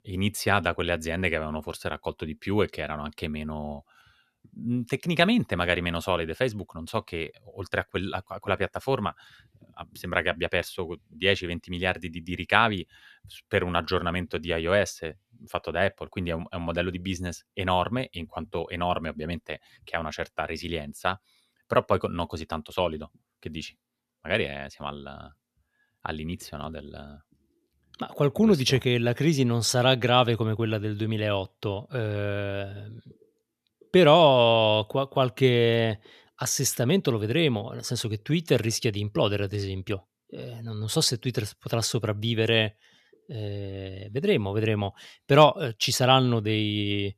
inizia da quelle aziende che avevano forse raccolto di più e che erano anche meno, tecnicamente, magari meno solide. Facebook, non so che oltre a quella, a quella piattaforma, sembra che abbia perso 10-20 miliardi di, di ricavi per un aggiornamento di iOS fatto da Apple. Quindi è un, è un modello di business enorme in quanto enorme, ovviamente che ha una certa resilienza, però poi non così tanto solido che dici magari è, siamo al, all'inizio no del ma qualcuno questo. dice che la crisi non sarà grave come quella del 2008 eh, però qua, qualche assestamento lo vedremo nel senso che twitter rischia di implodere ad esempio eh, non, non so se twitter potrà sopravvivere eh, vedremo vedremo però eh, ci saranno dei